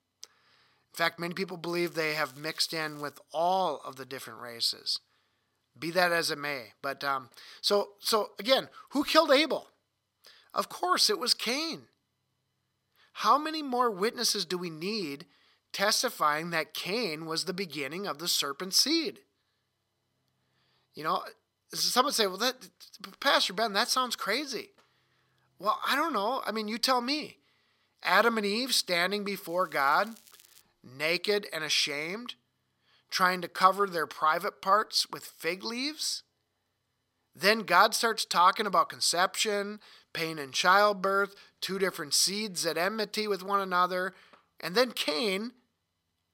In fact, many people believe they have mixed in with all of the different races. Be that as it may, but um, so so again, who killed Abel? Of course, it was Cain. How many more witnesses do we need testifying that Cain was the beginning of the serpent seed? You know, someone say, "Well, that Pastor Ben, that sounds crazy." Well, I don't know. I mean, you tell me. Adam and Eve standing before God, naked and ashamed trying to cover their private parts with fig leaves. Then God starts talking about conception, pain and childbirth, two different seeds at enmity with one another. and then Cain